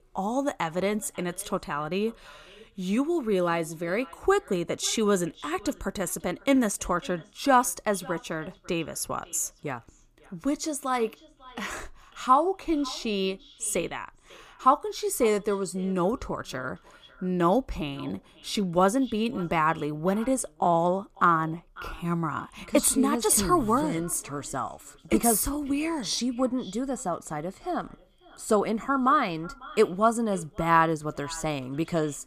all the evidence in its totality you will realize very quickly that she was an active participant in this torture just as richard davis was yeah which is like how can she say that how can she say that there was no torture no pain she wasn't beaten badly when it is all on camera it's she she not just her words herself because it's so weird she wouldn't do this outside of him so in her mind it wasn't as bad as what they're saying because